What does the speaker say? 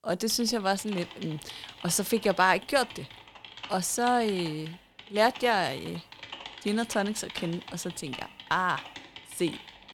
Og det synes jeg var sådan lidt... Mm. Og så fik jeg bare ikke gjort det. Og så øh, lærte jeg øh, Gin og at kende, og så tænkte jeg, ah, se,